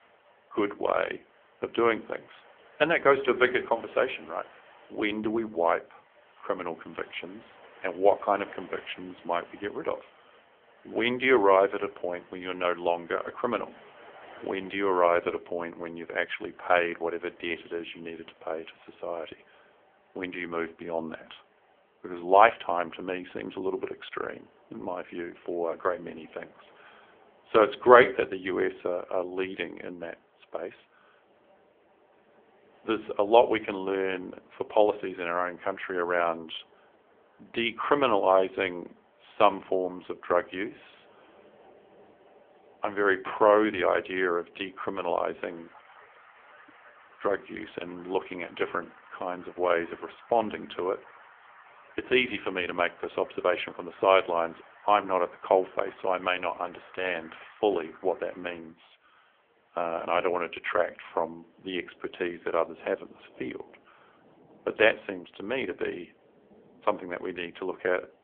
good way of doing things. And that goes to a bigger conversation, right? When do we wipe criminal convictions and what kind of convictions might we get rid of? When do you arrive at a point when you're no longer a criminal? When do you arrive at a point when you've actually paid whatever debt it is you needed to pay to society? When do you move beyond that? Because lifetime to me seems a little bit extreme in my view for a great many things. So it's great that the US are leading in that space. There's a lot we can learn for policies in our own country around decriminalizing some forms of drug use. I'm very pro the idea of decriminalizing drug use and looking at different kinds of ways of responding to it. It's easy for me to make this observation from the sidelines. I'm not at the cold face, so I may not understand fully what that means. Uh, and I don't want to detract from the expertise that others have in this field. But that seems to me to be something that we need to look at.